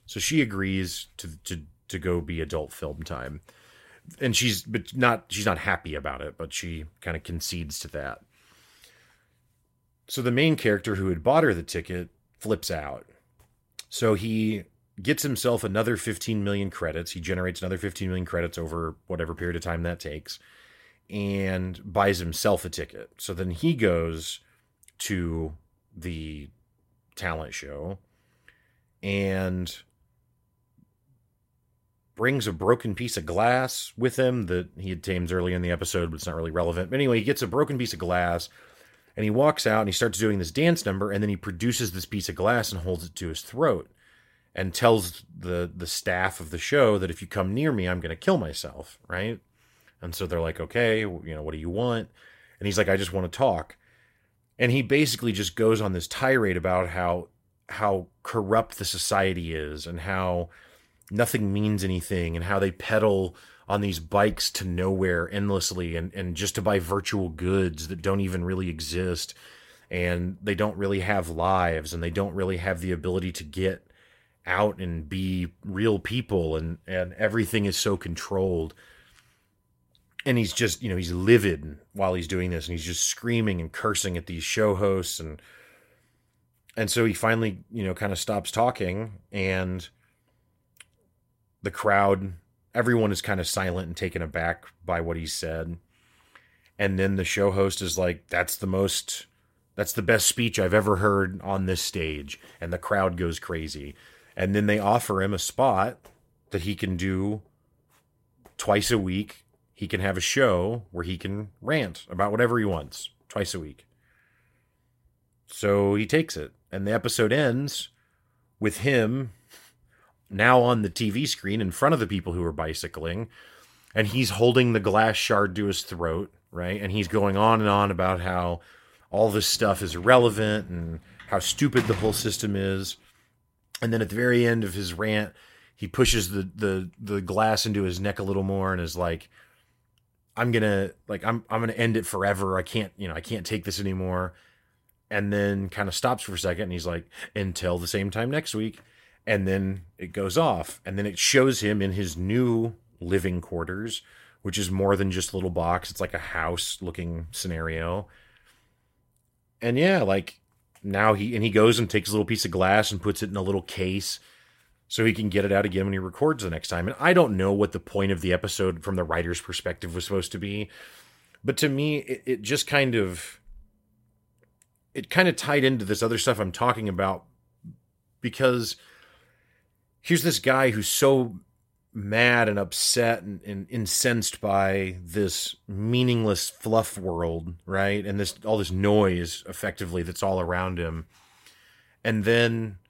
So she agrees to to to go be adult film time and she's but not she's not happy about it but she kind of concedes to that so the main character who had bought her the ticket flips out so he gets himself another 15 million credits he generates another 15 million credits over whatever period of time that takes and buys himself a ticket so then he goes to the talent show and Brings a broken piece of glass with him that he had tamed early in the episode, but it's not really relevant. But anyway, he gets a broken piece of glass, and he walks out and he starts doing this dance number. And then he produces this piece of glass and holds it to his throat, and tells the the staff of the show that if you come near me, I'm going to kill myself. Right. And so they're like, okay, you know, what do you want? And he's like, I just want to talk. And he basically just goes on this tirade about how how corrupt the society is and how nothing means anything and how they pedal on these bikes to nowhere endlessly and and just to buy virtual goods that don't even really exist and they don't really have lives and they don't really have the ability to get out and be real people and and everything is so controlled and he's just you know he's livid while he's doing this and he's just screaming and cursing at these show hosts and and so he finally you know kind of stops talking and the crowd, everyone is kind of silent and taken aback by what he said. And then the show host is like, That's the most, that's the best speech I've ever heard on this stage. And the crowd goes crazy. And then they offer him a spot that he can do twice a week. He can have a show where he can rant about whatever he wants twice a week. So he takes it. And the episode ends with him now on the TV screen in front of the people who are bicycling and he's holding the glass shard to his throat. Right. And he's going on and on about how all this stuff is irrelevant and how stupid the whole system is. And then at the very end of his rant, he pushes the, the, the glass into his neck a little more and is like, I'm going to like, I'm, I'm going to end it forever. I can't, you know, I can't take this anymore. And then kind of stops for a second. And he's like, until the same time next week, and then it goes off and then it shows him in his new living quarters which is more than just a little box it's like a house looking scenario and yeah like now he and he goes and takes a little piece of glass and puts it in a little case so he can get it out again when he records the next time and i don't know what the point of the episode from the writer's perspective was supposed to be but to me it, it just kind of it kind of tied into this other stuff i'm talking about because Here's this guy who's so mad and upset and, and, and incensed by this meaningless fluff world, right? And this all this noise, effectively, that's all around him. And then